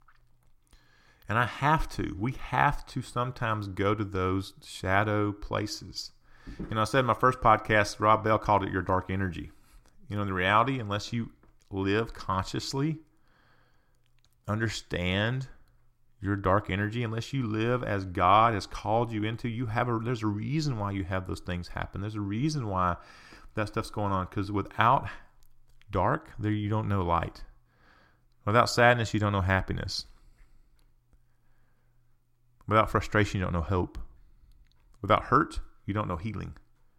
and i have to we have to sometimes go to those shadow places you know i said in my first podcast rob bell called it your dark energy you know in the reality unless you live consciously understand your dark energy unless you live as god has called you into you have a, there's a reason why you have those things happen there's a reason why that stuff's going on because without dark there you don't know light without sadness you don't know happiness Without frustration, you don't know hope. Without hurt, you don't know healing